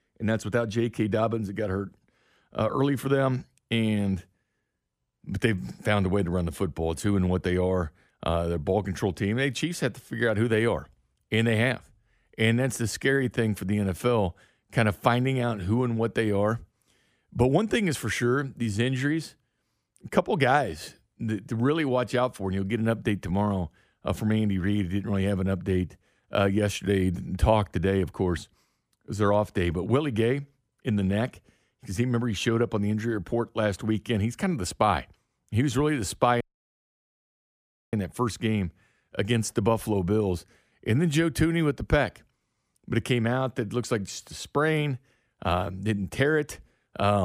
And that's without J.K. Dobbins, that got hurt uh, early for them. And, but they've found a way to run the football. too. and what they are. Uh, their ball control team. The Chiefs have to figure out who they are, and they have. And that's the scary thing for the NFL, kind of finding out who and what they are. But one thing is for sure these injuries, a couple guys th- to really watch out for. And you'll get an update tomorrow uh, from Andy Reid. He didn't really have an update uh, yesterday. He didn't talk today, of course. It was their off day, but Willie Gay in the neck, because he remember he showed up on the injury report last weekend. He's kind of the spy. He was really the spy in that first game against the Buffalo Bills. And then Joe Tooney with the peck. but it came out that it looks like just a sprain, uh, didn't tear it.